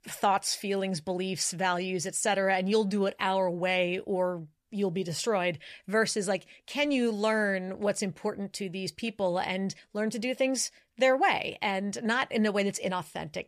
thoughts, feelings, beliefs, values, etc. and you'll do it our way or You'll be destroyed versus like, can you learn what's important to these people and learn to do things their way and not in a way that's